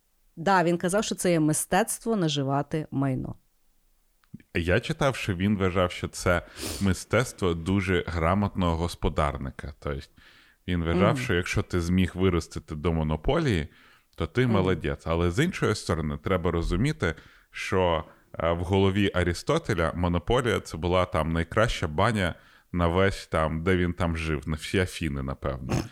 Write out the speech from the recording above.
він казав, що це є мистецтво наживати майно. Я читав, що він вважав, що це мистецтво дуже грамотного господарника. Тобто він вважав, mm-hmm. що якщо ти зміг виростити до монополії, то ти mm-hmm. молодець. Але з іншої сторони, треба розуміти, що в голові Аристотеля монополія це була там найкраща баня на весь там, де він там жив, на всі Афіни, напевно.